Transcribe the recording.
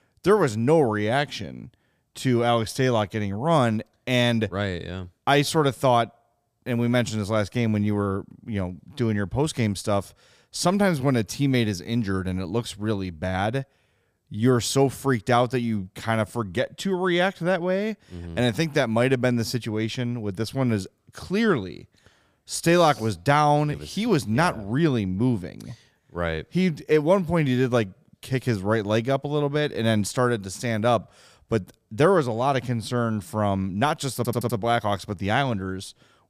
there was no reaction to Alex Stalock getting run, and right, yeah, I sort of thought. And we mentioned this last game when you were you know doing your post game stuff. Sometimes when a teammate is injured and it looks really bad, you're so freaked out that you kind of forget to react that way. Mm-hmm. And I think that might have been the situation with this one. Is clearly Stalock was down. He was not yeah. really moving. Right. He at one point he did like kick his right leg up a little bit and then started to stand up. But there was a lot of concern from not just the Blackhawks but the Islanders.